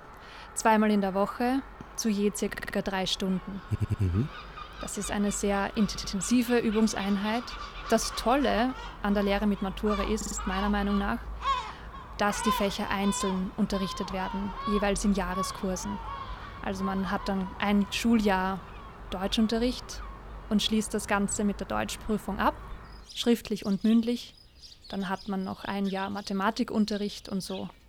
Zweimal in der Woche, zu je circa drei Stunden. Mhm. Das ist eine sehr intensive Übungseinheit. Das Tolle an der Lehre mit Matura ist, meiner Meinung nach, dass die Fächer einzeln unterrichtet werden, jeweils in Jahreskursen. Also man hat dann ein Schuljahr Deutschunterricht und schließt das Ganze mit der Deutschprüfung ab, schriftlich und mündlich. Dann hat man noch ein Jahr Mathematikunterricht und so